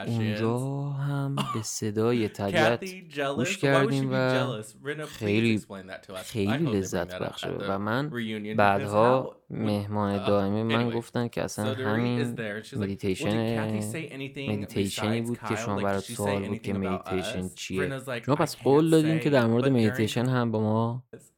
اونجا هم به صدای طبیعت گوش کردیم و خیلی خیلی لذت بخشه و من بعدها مهمان دائمی من گفتن که اصلا همین مدیتیشن مدیتیشنی بود که شما برات سوال بود که مدیتیشن چیه شما پس قول دادین که در مورد مدیتیشن هم با ما